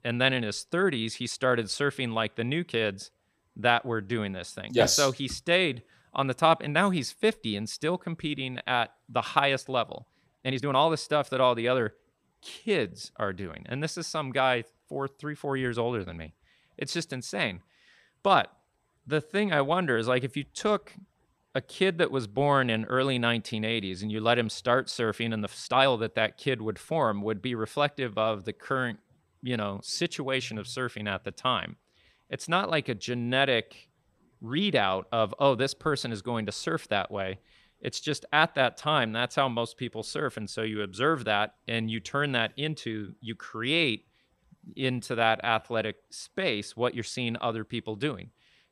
and then in his thirties, he started surfing like the new kids that were doing this thing. Yes. And so he stayed on the top, and now he's fifty and still competing at the highest level, and he's doing all the stuff that all the other. Kids are doing, and this is some guy four, three, four years older than me. It's just insane. But the thing I wonder is, like, if you took a kid that was born in early 1980s and you let him start surfing, and the style that that kid would form would be reflective of the current, you know, situation of surfing at the time. It's not like a genetic readout of oh, this person is going to surf that way. It's just at that time that's how most people surf and so you observe that and you turn that into you create into that athletic space what you're seeing other people doing